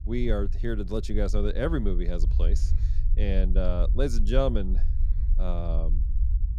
we are here to let you guys know that every movie has a place and uh, ladies and gentlemen um,